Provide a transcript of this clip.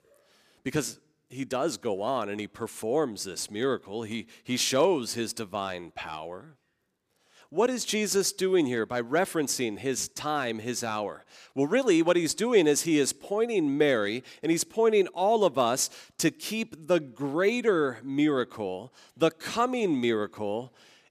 because he does go on and he performs this miracle, he, he shows his divine power. What is Jesus doing here by referencing his time, his hour? Well, really, what he's doing is he is pointing Mary and he's pointing all of us to keep the greater miracle, the coming miracle,